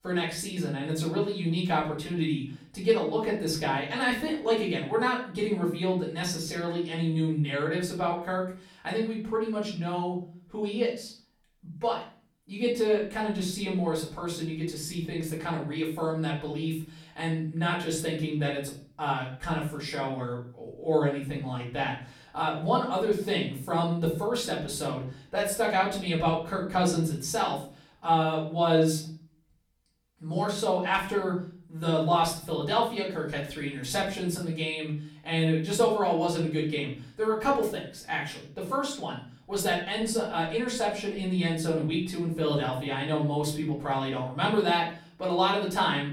For next season, and it's a really unique opportunity to get a look at this guy. And I think, like again, we're not getting revealed necessarily any new narratives about Kirk. I think we pretty much know who he is, but you get to kind of just see him more as a person. You get to see things that kind of reaffirm that belief, and not just thinking that it's uh kind of for show or or anything like that. Uh, one other thing from the first episode that stuck out to me about Kirk Cousins itself uh, was. More so after the loss to Philadelphia. Kirk had three interceptions in the game, and it just overall wasn't a good game. There were a couple things, actually. The first one was that interception in the end zone of week two in Philadelphia. I know most people probably don't remember that, but a lot of the time,